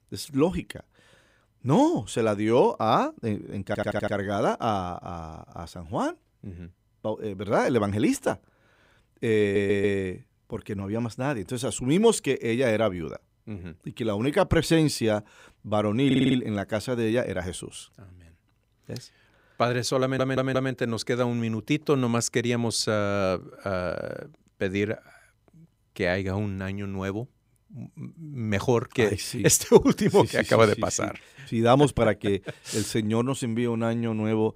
Es lógica. No, se la dio a, en, encargada a, a, a San Juan, uh-huh. ¿verdad? El evangelista, eh, porque no había más nadie. Entonces, asumimos que ella era viuda uh-huh. y que la única presencia varonil en la casa de ella era Jesús. Amén. ¿Yes? Padre, solamente nos queda un minutito. Nomás queríamos uh, uh, pedir... Que haya un año nuevo mejor que Ay, sí. este último sí, que sí, acaba sí, de pasar. Si sí, sí. sí, damos para que el Señor nos envíe un año nuevo